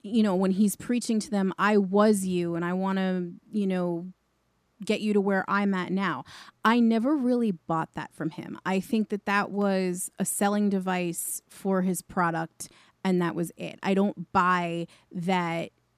you know, when he's preaching to them, I was you, and I want to, you know, Get you to where I'm at now. I never really bought that from him. I think that that was a selling device for his product and that was it. I don't buy that